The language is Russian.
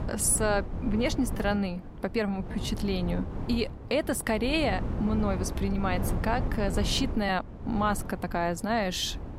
с внешней стороны, по первому впечатлению. И это скорее мной воспринимается как защитная маска такая, знаешь...